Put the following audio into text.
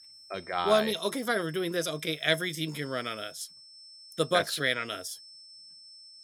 a guy well i mean okay fine we're doing this okay every team can run on us the bucks That's, ran on us